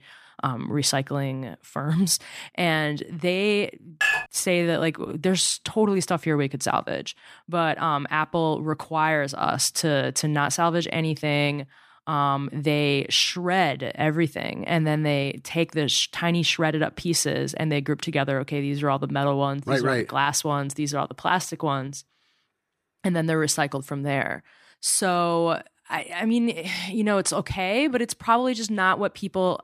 um, recycling firms and they say that like there's totally stuff here we could salvage but um, Apple requires us to to not salvage anything. Um, they shred everything and then they take this sh- tiny shredded up pieces and they group together okay these are all the metal ones these right, are right. the glass ones, these are all the plastic ones and then they're recycled from there so I, I mean you know it's okay but it's probably just not what people